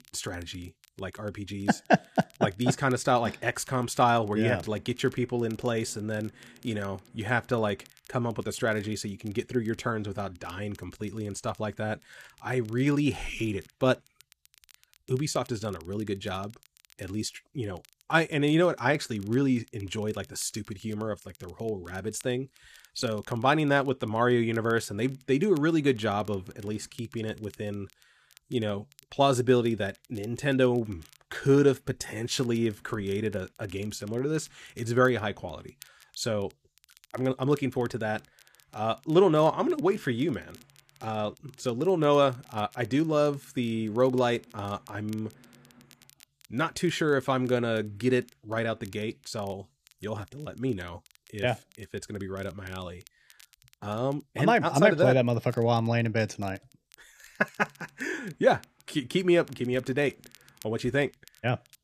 strategy like RPGs. like these kind of style, like XCOM style, where yeah. you have to like get your people in place and then, you know, you have to like come up with a strategy so you can get through your turns without dying completely and stuff like that. I really hate it. But Ubisoft has done a really good job, at least you know I and you know what? I actually really enjoyed like the stupid humor of like the whole rabbits thing. So combining that with the Mario universe and they they do a really good job of at least keeping it within, you know, plausibility that Nintendo could have potentially have created a, a game similar to this. It's very high quality. So I'm going I'm looking forward to that. Uh Little Noah, I'm gonna wait for you, man. Uh so Little Noah, uh, I do love the roguelite. Uh I'm not too sure if I'm gonna get it right out the gate. So you'll have to let me know if yeah. if it's gonna be right up my alley. Um and I might, I might play that, that motherfucker while I'm laying in bed tonight. yeah keep me up keep me up to date on what you think yeah